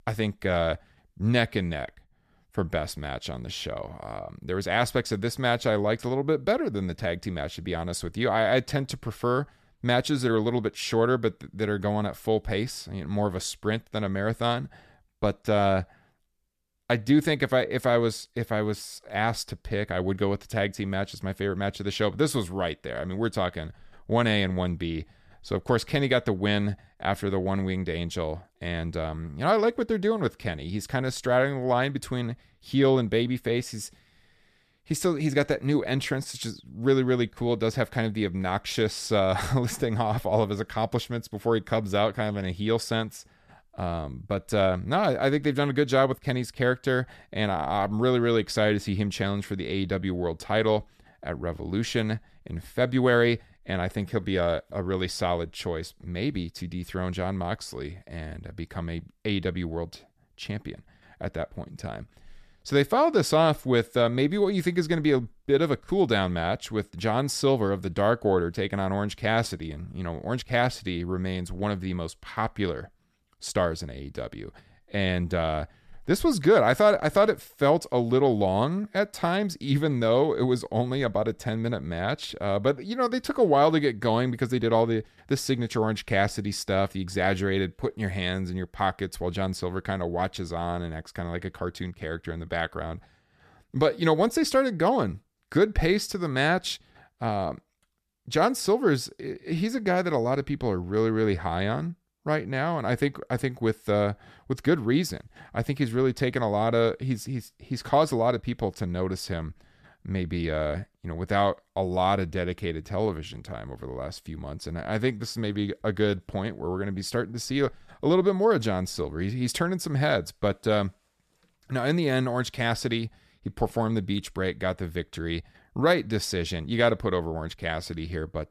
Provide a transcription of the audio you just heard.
I think uh, neck and neck for best match on the show. Um, there was aspects of this match I liked a little bit better than the tag team match. To be honest with you, I, I tend to prefer matches that are a little bit shorter, but th- that are going at full pace, I mean, more of a sprint than a marathon. But uh, I do think if I if I was if I was asked to pick, I would go with the tag team match It's my favorite match of the show. But this was right there. I mean, we're talking one A and one B. So of course, Kenny got the win after the one winged angel. And um, you know, I like what they're doing with Kenny. He's kind of straddling the line between heel and babyface. He's he's, still, he's got that new entrance, which is really really cool. It does have kind of the obnoxious uh, listing off all of his accomplishments before he comes out, kind of in a heel sense. Um, but uh, no, I think they've done a good job with Kenny's character, and I- I'm really, really excited to see him challenge for the AEW World Title at Revolution in February. And I think he'll be a, a really solid choice, maybe to dethrone John Moxley and become a AEW World Champion at that point in time. So they followed this off with uh, maybe what you think is going to be a bit of a cool down match with John Silver of the Dark Order taking on Orange Cassidy, and you know, Orange Cassidy remains one of the most popular. Stars in AEW, and uh, this was good. I thought I thought it felt a little long at times, even though it was only about a ten minute match. Uh, but you know, they took a while to get going because they did all the the signature Orange Cassidy stuff, the exaggerated putting your hands in your pockets while John Silver kind of watches on and acts kind of like a cartoon character in the background. But you know, once they started going, good pace to the match. Um, John Silver's he's a guy that a lot of people are really really high on. Right now, and I think I think with uh, with good reason. I think he's really taken a lot of he's, he's he's caused a lot of people to notice him, maybe uh you know without a lot of dedicated television time over the last few months. And I think this is maybe a good point where we're going to be starting to see a, a little bit more of John Silver. He's, he's turning some heads, but um, now in the end, Orange Cassidy he performed the beach break, got the victory, right decision. You got to put over Orange Cassidy here, but